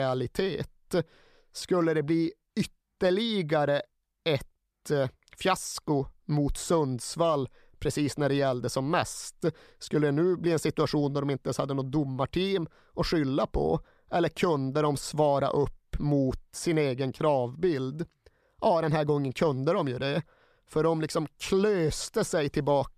Skulle det bli ytterligare ett eh, fiasko mot Sundsvall precis när det gällde som mest? Skulle det nu bli en situation där de inte ens hade något domarteam att skylla på? Eller kunde de svara upp mot sin egen kravbild? Ja, den här gången kunde de ju det. För de liksom klöste sig